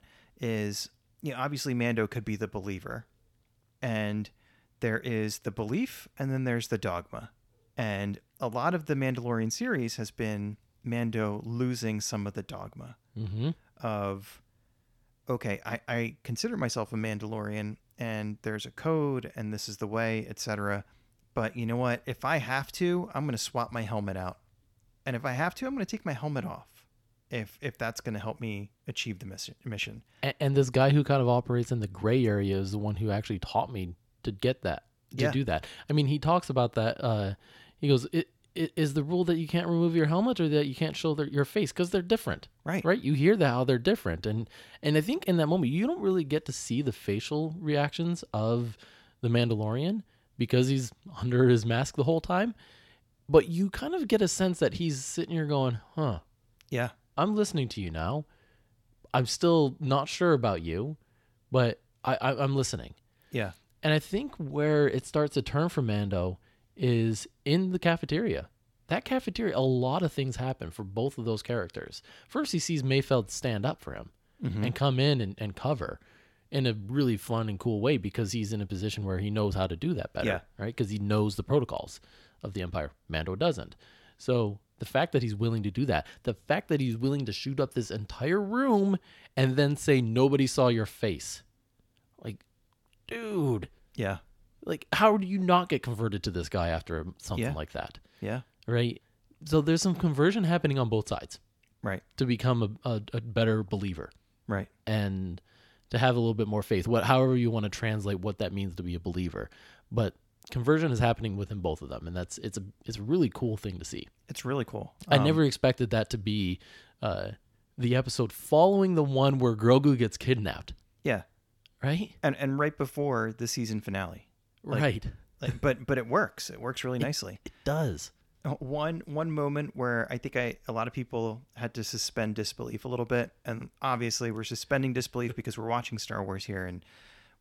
is, you know, obviously Mando could be the believer. And there is the belief and then there's the dogma. And a lot of the Mandalorian series has been Mando losing some of the dogma mm-hmm. of okay, I, I consider myself a Mandalorian and there's a code and this is the way, etc. But you know what? If I have to, I'm gonna swap my helmet out, and if I have to, I'm gonna take my helmet off, if if that's gonna help me achieve the mission. And, and this guy who kind of operates in the gray area is the one who actually taught me to get that, to yeah. do that. I mean, he talks about that. Uh, he goes, it, it, "Is the rule that you can't remove your helmet, or that you can't show their, your face? Because they're different, right? Right? You hear that how oh, they're different, and and I think in that moment you don't really get to see the facial reactions of the Mandalorian." Because he's under his mask the whole time. But you kind of get a sense that he's sitting here going, huh? Yeah. I'm listening to you now. I'm still not sure about you, but I, I, I'm listening. Yeah. And I think where it starts to turn for Mando is in the cafeteria. That cafeteria, a lot of things happen for both of those characters. First, he sees Mayfeld stand up for him mm-hmm. and come in and, and cover. In a really fun and cool way, because he's in a position where he knows how to do that better. Yeah. Right. Because he knows the protocols of the Empire. Mando doesn't. So the fact that he's willing to do that, the fact that he's willing to shoot up this entire room and then say, nobody saw your face. Like, dude. Yeah. Like, how do you not get converted to this guy after something yeah. like that? Yeah. Right. So there's some conversion happening on both sides. Right. To become a, a, a better believer. Right. And. To have a little bit more faith, what however you want to translate what that means to be a believer, but conversion is happening within both of them, and that's it's a it's a really cool thing to see. It's really cool. I um, never expected that to be uh, the episode following the one where Grogu gets kidnapped. Yeah, right. And and right before the season finale. Like, right. Like, but but it works. It works really nicely. It, it does one one moment where i think i a lot of people had to suspend disbelief a little bit and obviously we're suspending disbelief because we're watching star wars here and